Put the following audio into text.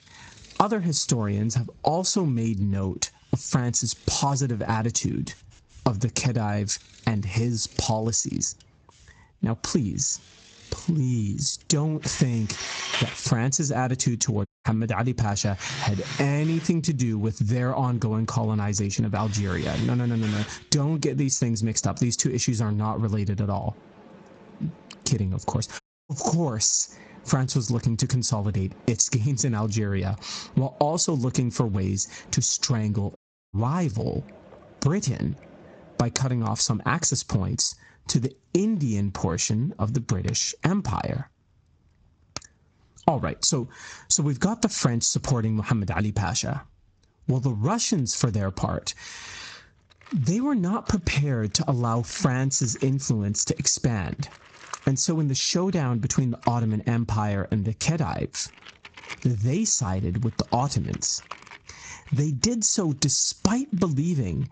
Other historians have also made note of France's positive attitude of the Khedive and his policies. Now, please, please don't think. That France's attitude toward Mohammed Ali Pasha had anything to do with their ongoing colonization of Algeria. No, no, no, no, no. Don't get these things mixed up. These two issues are not related at all. Kidding, of course. Of course, France was looking to consolidate its gains in Algeria while also looking for ways to strangle rival, Britain, by cutting off some access points to the Indian portion of the British Empire. All right, so, so we've got the French supporting Muhammad Ali Pasha. Well, the Russians, for their part, they were not prepared to allow France's influence to expand. And so, in the showdown between the Ottoman Empire and the Khedive, they sided with the Ottomans. They did so despite believing